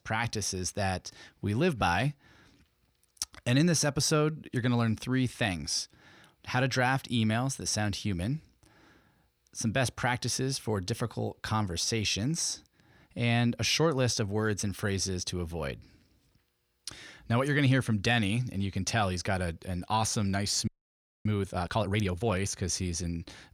practices that we live by. And in this episode, you're going to learn three things how to draft emails that sound human, some best practices for difficult conversations, and a short list of words and phrases to avoid now what you're going to hear from denny and you can tell he's got a, an awesome nice smooth uh, call it radio voice because he's a